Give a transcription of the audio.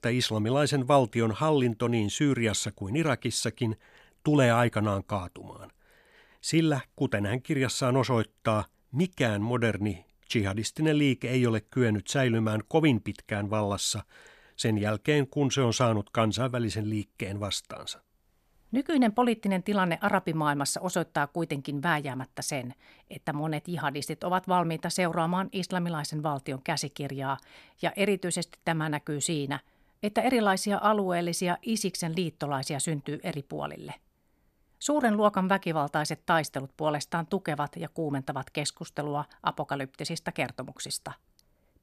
islamilaisen valtion hallinto niin Syyriassa kuin Irakissakin tulee aikanaan kaatumaan. Sillä, kuten hän kirjassaan osoittaa, mikään moderni jihadistinen liike ei ole kyennyt säilymään kovin pitkään vallassa sen jälkeen, kun se on saanut kansainvälisen liikkeen vastaansa. Nykyinen poliittinen tilanne arabimaailmassa osoittaa kuitenkin vääjäämättä sen, että monet jihadistit ovat valmiita seuraamaan islamilaisen valtion käsikirjaa, ja erityisesti tämä näkyy siinä, että erilaisia alueellisia isiksen liittolaisia syntyy eri puolille. Suuren luokan väkivaltaiset taistelut puolestaan tukevat ja kuumentavat keskustelua apokalyptisista kertomuksista.